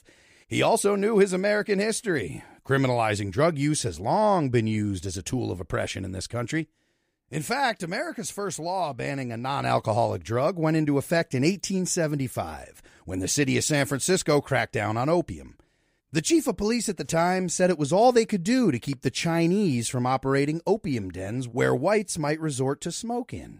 He also knew his American history. Criminalizing drug use has long been used as a tool of oppression in this country. In fact, America's first law banning a non alcoholic drug went into effect in 1875 when the city of San Francisco cracked down on opium. The chief of police at the time said it was all they could do to keep the Chinese from operating opium dens where whites might resort to smoke in